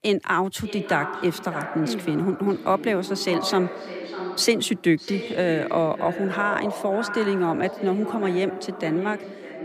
en autodidakt efterretningskvinde. Mm. Hun, hun oplever sig selv som sindssygt dygtig, øh, og, og hun har en forestilling om, at når hun kommer hjem til Danmark,